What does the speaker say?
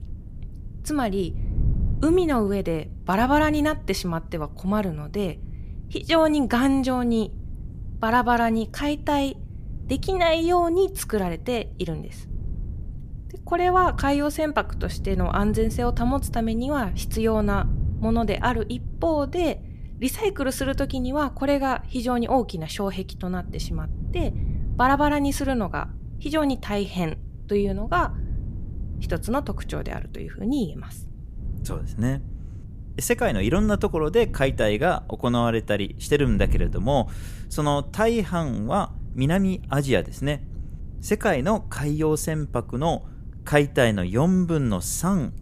つまり、海の上でバラバラになってしまっては困るので、非常に頑丈に、バラバラに解体できないように作られているんですで。これは海洋船舶としての安全性を保つためには必要なものである一方で、リサイクルするときにはこれが非常に大きな障壁となってしまって、バラバラにするのが非常に大変というのが、一つの特徴であるというふうふに言えますすそうですね世界のいろんなところで解体が行われたりしてるんだけれどもその大半は南アジアジですね世界の海洋船舶の解体の4分の